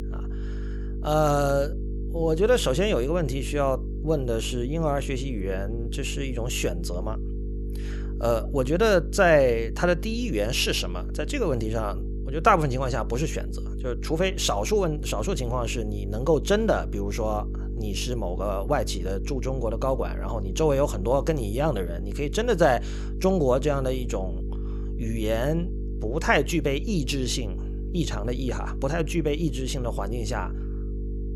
啊？呃，我觉得首先有一个问题需要问的是，婴儿学习语言这是一种选择吗？呃，我觉得在它的第一语言是什么？在这个问题上。我觉得大部分情况下不是选择，就是除非少数问，少数情况是你能够真的，比如说你是某个外企的驻中国的高管，然后你周围有很多跟你一样的人，你可以真的在中国这样的一种语言不太具备抑制性异常的异哈，不太具备抑制性的环境下